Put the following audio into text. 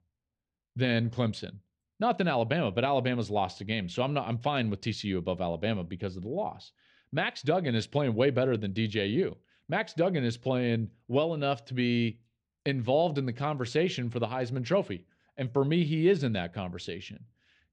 than Clemson, not than Alabama, but Alabama's lost a game, so I'm not I'm fine with TCU above Alabama because of the loss. Max Duggan is playing way better than DJU. Max Duggan is playing well enough to be involved in the conversation for the Heisman Trophy, and for me, he is in that conversation.